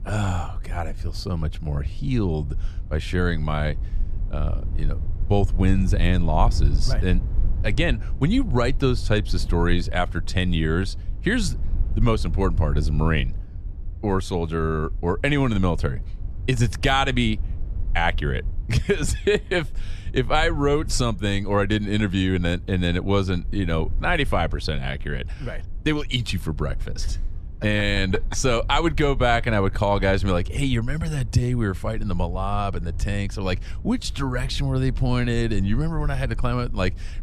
oh God, I feel so much more healed by sharing my, uh, you know, both wins and losses. Right. And again, when you write those types of stories after 10 years, here's the most important part as a Marine. Or soldier or anyone in the military. Is it's gotta be accurate. Because if if I wrote something or I did an interview and then and then it wasn't, you know, ninety-five percent accurate, right? They will eat you for breakfast. And so I would go back and I would call guys and be like, Hey, you remember that day we were fighting the Malab and the tanks? Or like, which direction were they pointed? And you remember when I had to climb up like